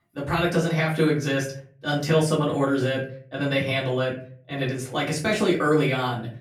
the product doesn't have to exist until someone orders it and then they handle it and it is like especially early on